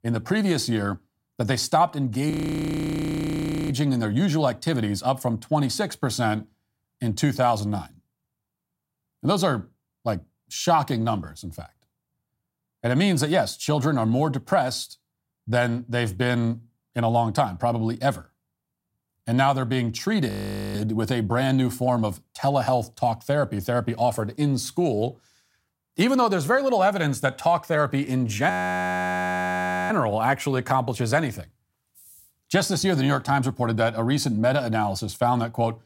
in the previous year that they stopped engaging in their usual activities up from 26% in 2009. And those are like shocking numbers in fact. And it means that yes, children are more depressed than they've been in a long time, probably ever. And now they're being treated with a brand new form of telehealth talk therapy, therapy offered in school, even though there's very little evidence that talk therapy in general actually accomplishes anything. Just this year, the New York Times reported that a recent meta analysis found that, quote,